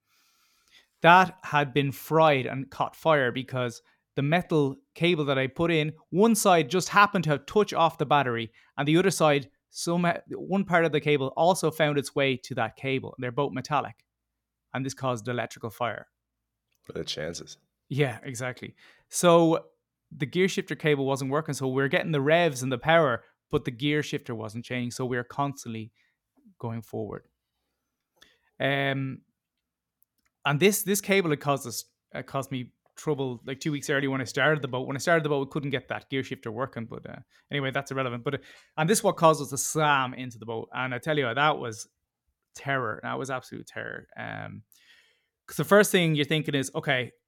that had been fried and caught fire because the metal cable that I put in, one side just happened to have touched off the battery and the other side so my, one part of the cable also found its way to that cable they're both metallic and this caused electrical fire what the chances yeah exactly so the gear shifter cable wasn't working so we we're getting the revs and the power but the gear shifter wasn't changing so we we're constantly going forward um and this this cable had caused us, it caused me Trouble like two weeks early when I started the boat. When I started the boat, we couldn't get that gear shifter working. But uh, anyway, that's irrelevant. But uh, and this is what caused us to slam into the boat. And I tell you, that was terror. That was absolute terror. Because um, the first thing you're thinking is, okay,